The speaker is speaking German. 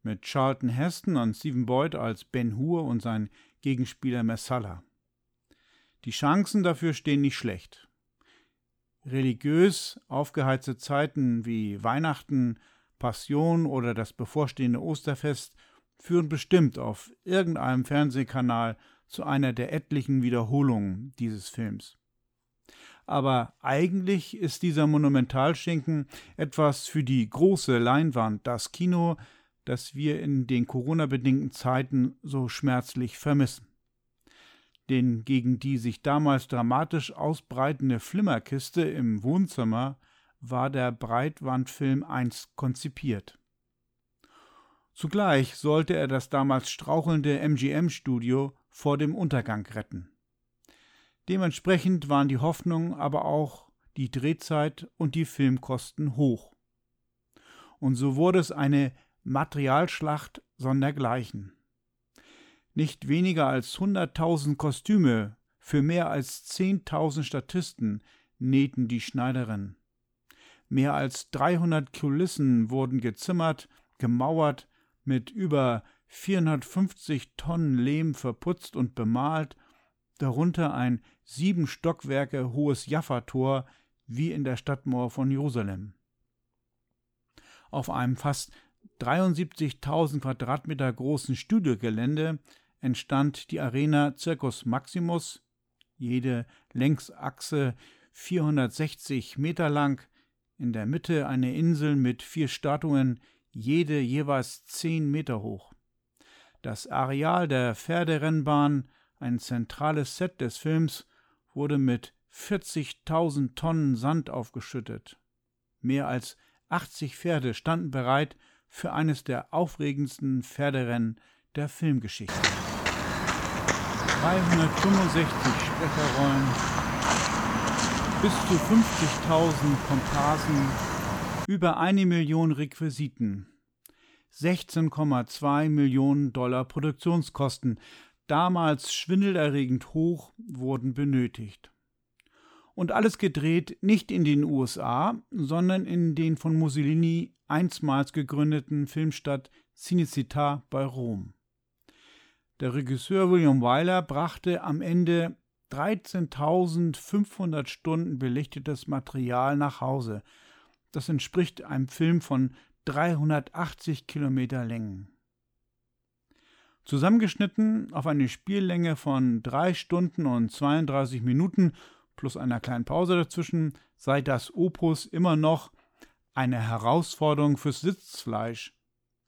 mit Charlton Heston und Stephen Boyd als Ben Hur und sein Gegenspieler Messala. Die Chancen dafür stehen nicht schlecht. Religiös aufgeheizte Zeiten wie Weihnachten Passion oder das bevorstehende Osterfest führen bestimmt auf irgendeinem Fernsehkanal zu einer der etlichen Wiederholungen dieses Films. Aber eigentlich ist dieser Monumentalschinken etwas für die große Leinwand, das Kino, das wir in den Corona-bedingten Zeiten so schmerzlich vermissen. Denn gegen die sich damals dramatisch ausbreitende Flimmerkiste im Wohnzimmer war der Breitwandfilm einst konzipiert. Zugleich sollte er das damals strauchelnde MGM Studio vor dem Untergang retten. Dementsprechend waren die Hoffnungen, aber auch die Drehzeit und die Filmkosten hoch. Und so wurde es eine Materialschlacht sondergleichen. Nicht weniger als 100.000 Kostüme für mehr als 10.000 Statisten nähten die Schneiderinnen Mehr als 300 Kulissen wurden gezimmert, gemauert, mit über 450 Tonnen Lehm verputzt und bemalt, darunter ein sieben Stockwerke hohes Jaffa-Tor, wie in der Stadtmauer von Jerusalem. Auf einem fast 73.000 Quadratmeter großen Stüdelgelände entstand die Arena Circus Maximus, jede Längsachse 460 Meter lang. In der Mitte eine Insel mit vier Statuen, jede jeweils zehn Meter hoch. Das Areal der Pferderennbahn, ein zentrales Set des Films, wurde mit 40.000 Tonnen Sand aufgeschüttet. Mehr als 80 Pferde standen bereit für eines der aufregendsten Pferderennen der Filmgeschichte. 365 Sprecherrollen. Bis zu 50.000 Komparsen, über eine Million Requisiten, 16,2 Millionen Dollar Produktionskosten, damals schwindelerregend hoch, wurden benötigt. Und alles gedreht nicht in den USA, sondern in den von Mussolini einstmals gegründeten Filmstadt Cinecittà bei Rom. Der Regisseur William Wyler brachte am Ende... 13.500 Stunden belichtetes Material nach Hause. Das entspricht einem Film von 380 Kilometer Längen. Zusammengeschnitten auf eine Spiellänge von 3 Stunden und 32 Minuten plus einer kleinen Pause dazwischen, sei das Opus immer noch eine Herausforderung fürs Sitzfleisch,